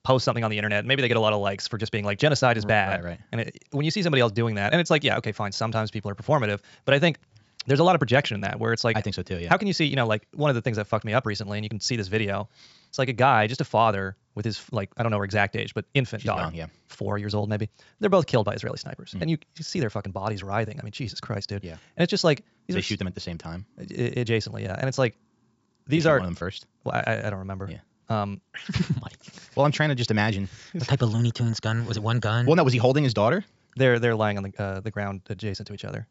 post something on the internet, maybe they get a lot of likes for just being like, genocide is right, bad. Right. right. And it, when you see somebody else doing that, and it's like, yeah, okay, fine. Sometimes people are performative, but I think. There's a lot of projection in that where it's like. I think so too, yeah. How can you see, you know, like one of the things that fucked me up recently, and you can see this video. It's like a guy, just a father with his, like, I don't know her exact age, but infant dog. yeah. Four years old, maybe. They're both killed by Israeli snipers. Mm-hmm. And you, you see their fucking bodies writhing. I mean, Jesus Christ, dude. Yeah. And it's just like. These they are shoot them at the same time? Adjacently, yeah. And it's like. These are. One of them first. Well, I I don't remember. Yeah. Um, well, I'm trying to just imagine. what type of Looney Tunes gun was it? One gun. Well, no, was he holding his daughter? They're they're lying on the uh, the ground adjacent to each other